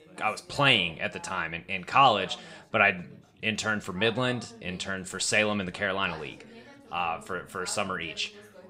i was playing at the time in, in college but i interned for midland interned for salem in the carolina league uh, for, for a summer each